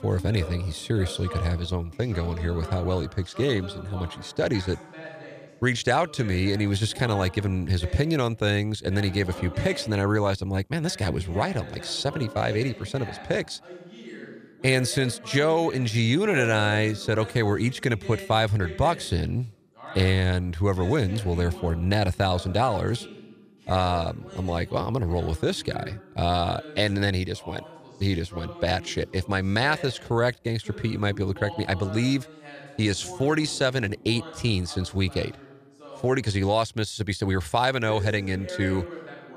If anything, he seriously could have his own thing going here with how well he picks games and how much he studies it. Reached out to me and he was just kind of like giving his opinion on things. And then he gave a few picks. And then I realized I'm like, man, this guy was right on like 75, 80% of his picks. And since Joe and G Unit and I said, okay, we're each going to put 500 bucks in. And whoever wins will therefore net a $1,000. Um, I'm like, well, I'm going to roll with this guy. Uh, and then he just went, he just went batshit. If my math is correct, Gangster Pete, you might be able to correct me. I believe he is 47 and 18 since week eight. 40 because he lost Mississippi State. We were 5-0 heading into